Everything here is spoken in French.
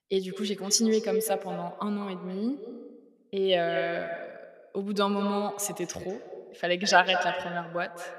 Et du coup, j'ai continué comme ça pendant un an et demi. Et euh, au bout d'un moment, c'était trop. Il fallait que j'arrête la première boîte.